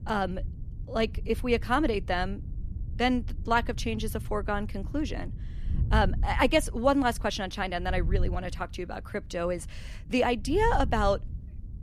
Um, like, if we accommodate them, then lack of change is a foregone conclusion. Um, I guess one last question on China, and then I really want to talk to you about crypto is the idea about